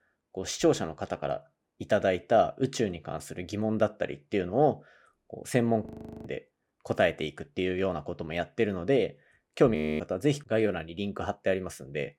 、こう視聴者の方からいただいた宇宙に関する疑問だったりっていうのをこう専門で答えていくっていうようなこともやってるので、興味方はぜひ概要欄にリンク貼ってありますんで